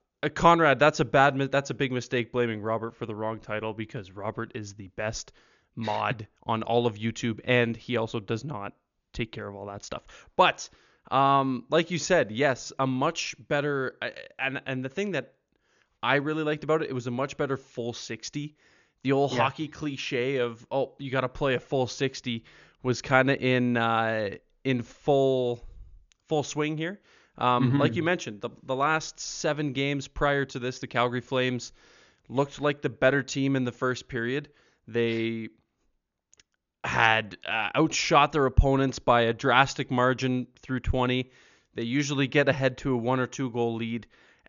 Conrad, that's a bad, that's a big mistake blaming Robert for the wrong title because Robert is the best mod on all of YouTube, and he also does not take care of all that stuff. But um, like you said, yes, a much better and and the thing that I really liked about it, it was a much better full sixty. The old yeah. hockey cliche of oh, you got to play a full sixty was kind of in uh, in full full swing here. Um, mm-hmm. Like you mentioned, the, the last seven games prior to this the Calgary Flames looked like the better team in the first period. They had uh, outshot their opponents by a drastic margin through 20. They usually get ahead to a one or two goal lead